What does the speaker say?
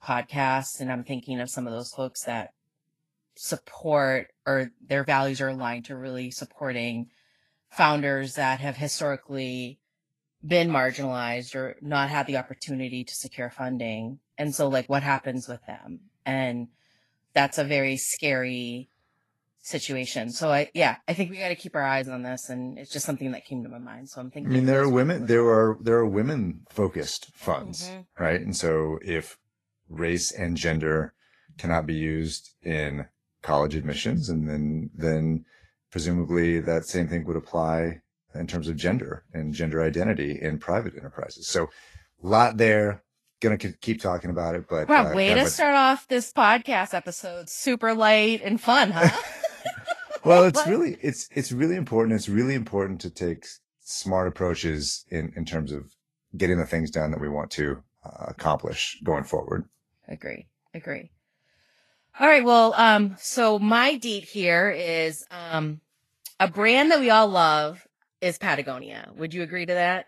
podcast and I'm thinking of some of those folks that support or their values are aligned to really supporting founders that have historically been marginalized or not had the opportunity to secure funding and so like what happens with them and that's a very scary Situation, so I yeah I think we got to keep our eyes on this, and it's just something that came to my mind. So I'm thinking. I mean, there are women, there are there are women focused funds, mm-hmm. right? And so if race and gender cannot be used in college admissions, and then then presumably that same thing would apply in terms of gender and gender identity in private enterprises. So a lot there, gonna keep talking about it. But Rob, uh, way to was- start off this podcast episode, super light and fun, huh? Well, well it's really it's it's really important it's really important to take smart approaches in, in terms of getting the things done that we want to uh, accomplish going forward. Agree. Agree. All right, well, um so my deed here is um, a brand that we all love is Patagonia. Would you agree to that?